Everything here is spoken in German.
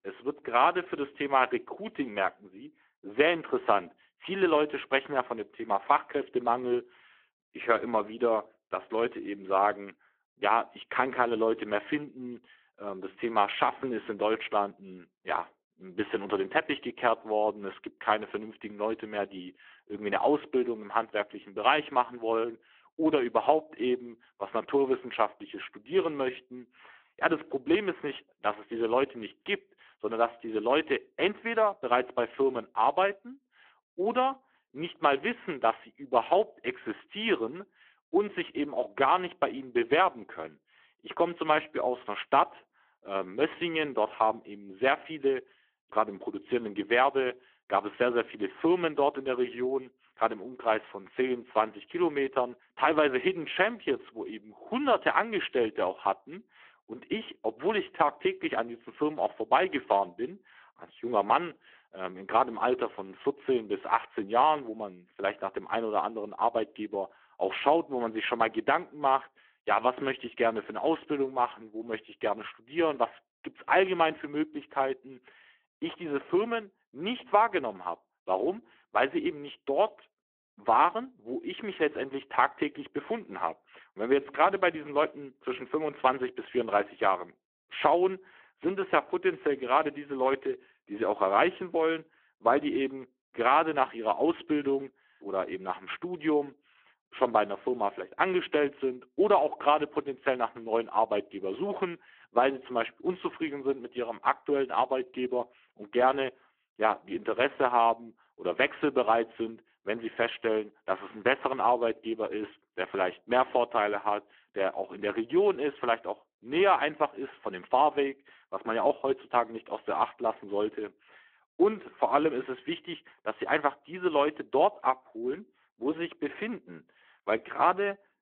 es wird gerade für das Thema Recruiting, merken Sie, sehr interessant. Viele Leute sprechen ja von dem Thema Fachkräftemangel. Ich höre immer wieder, dass Leute eben sagen, ja, ich kann keine Leute mehr finden. Das Thema Schaffen ist in Deutschland ein, ja, ein bisschen unter den Teppich gekehrt worden. Es gibt keine vernünftigen Leute mehr, die irgendwie eine Ausbildung im handwerklichen Bereich machen wollen oder überhaupt eben was Naturwissenschaftliches studieren möchten. Ja, das Problem ist nicht, dass es diese Leute nicht gibt, sondern dass diese Leute entweder bereits bei Firmen arbeiten oder nicht mal wissen, dass sie überhaupt existieren und sich eben auch gar nicht bei ihnen bewerben können. Ich komme zum Beispiel aus einer Stadt Mössingen. Dort haben eben sehr viele. Gerade im produzierenden Gewerbe gab es sehr, sehr viele Firmen dort in der Region, gerade im Umkreis von 10, 20 Kilometern, teilweise Hidden Champions, wo eben hunderte Angestellte auch hatten. Und ich, obwohl ich tagtäglich an diesen Firmen auch vorbeigefahren bin, als junger Mann, ähm, in, gerade im Alter von 14 bis 18 Jahren, wo man vielleicht nach dem einen oder anderen Arbeitgeber auch schaut, wo man sich schon mal Gedanken macht, ja, was möchte ich gerne für eine Ausbildung machen, wo möchte ich gerne studieren, was gibt es allgemein für Möglichkeiten ich diese Firmen nicht wahrgenommen habe. Warum? Weil sie eben nicht dort waren, wo ich mich letztendlich tagtäglich befunden habe. Und wenn wir jetzt gerade bei diesen Leuten zwischen 25 bis 34 Jahren schauen, sind es ja potenziell gerade diese Leute, die sie auch erreichen wollen, weil die eben gerade nach ihrer Ausbildung oder eben nach dem Studium schon bei einer Firma vielleicht angestellt sind oder auch gerade potenziell nach einem neuen Arbeitgeber suchen, weil sie zum Beispiel unzufrieden sind mit ihrem aktuellen Arbeitgeber und gerne, ja, die Interesse haben oder wechselbereit sind, wenn sie feststellen, dass es ein besseren Arbeitgeber ist, der vielleicht mehr Vorteile hat, der auch in der Region ist, vielleicht auch näher einfach ist von dem Fahrweg, was man ja auch heutzutage nicht aus der Acht lassen sollte. Und vor allem ist es wichtig, dass Sie einfach diese Leute dort abholen, wo sie sich befinden. Weil gerade,